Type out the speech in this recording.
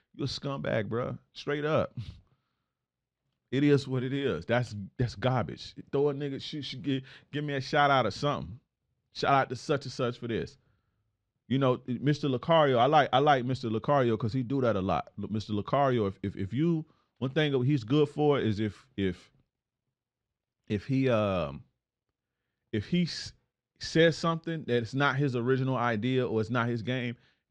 You're a scumbag, bro. Straight up, it is what it is. That's that's garbage. Throw a nigga should give give me a shout out or something. Shout out to such and such for this. You know, Mr. Lucario, I like I like Mr. LaCario because he do that a lot. Mr. Lucario, if, if if you one thing he's good for is if if if he um uh, if he says something that's not his original idea or it's not his game,